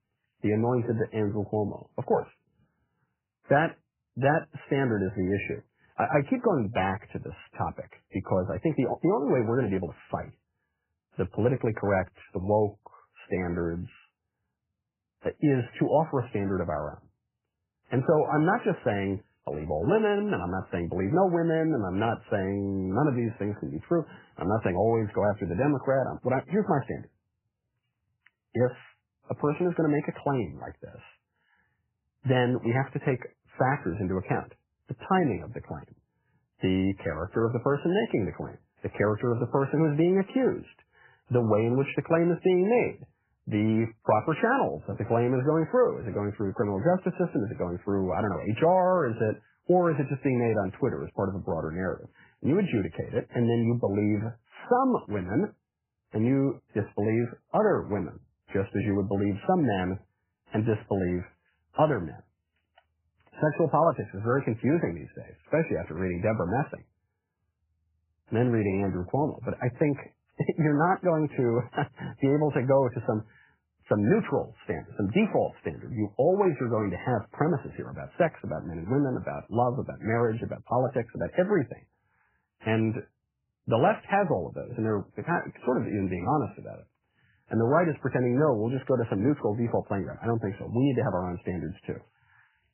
the anointed Andrew Cuomo. Of course, that, that standard is the issue. I, I keep going back to this topic because I think the, the only way we're going to be able to fight the politically correct, the woke standards is to offer a standard of our own. And so I'm not just saying. Believe all women, and I'm not saying believe no women, and I'm not saying none of these things can be true. I'm not saying always go after the Democrat. I'm, what I, here's my standard. If a person is going to make a claim like this, then we have to take factors into account the timing of the claim, the character of the person making the claim, the character of the person who's being accused, the way in which the claim is being made. The proper channels that the claim is going through—is it going through the criminal justice system? Is it going through—I don't know—HR? Is it, or is it just being made on Twitter as part of a broader narrative? And you adjudicate it, and then you believe some women, and you disbelieve other women, just as you would believe some men, and disbelieve other men. Sexual politics is very confusing these days, especially after reading Deborah Messing, and then reading Andrew Cuomo. But I think. You're not going to be able to go to some some neutral standard, some default standard. You always are going to have premises here about sex, about men and women, about love, about marriage, about politics, about everything. And the left has all of those, and they're, they're kind of, sort of even being honest about it. And the right is pretending, no, we'll just go to some neutral default playing ground. I don't think so. We need to have our own standards, too.